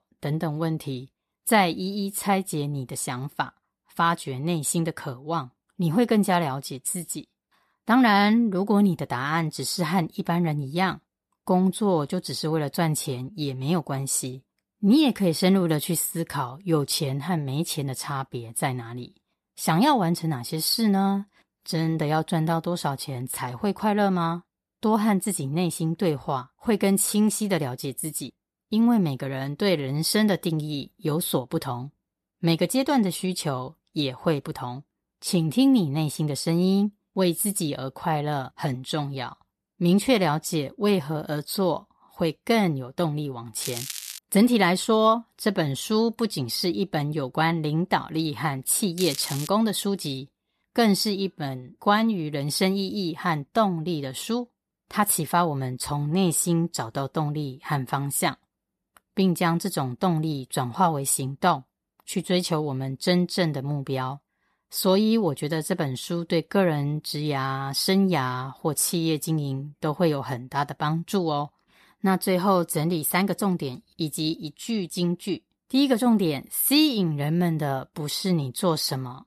？等等问题，再一一拆解你的想法。发掘内心的渴望，你会更加了解自己。当然，如果你的答案只是和一般人一样，工作就只是为了赚钱，也没有关系。你也可以深入的去思考，有钱和没钱的差别在哪里？想要完成哪些事呢？真的要赚到多少钱才会快乐吗？多和自己内心对话，会更清晰的了解自己。因为每个人对人生的定义有所不同，每个阶段的需求。也会不同，请听你内心的声音，为自己而快乐很重要。明确了解为何而做，会更有动力往前。整体来说，这本书不仅是一本有关领导力和企业成功的书籍，更是一本关于人生意义和动力的书。它启发我们从内心找到动力和方向，并将这种动力转化为行动。去追求我们真正的目标，所以我觉得这本书对个人职业、生涯或企业经营都会有很大的帮助哦。那最后整理三个重点以及一句金句：第一个重点，吸引人们的不是你做什